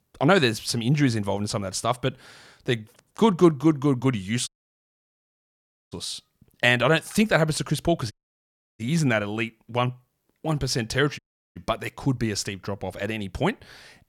I know there's some injuries involved in some of that stuff, but they're good, good, good, good, good, useless. And I don't think that happens to Chris Paul because he is not that elite one. One percent territory, but there could be a steep drop off at any point,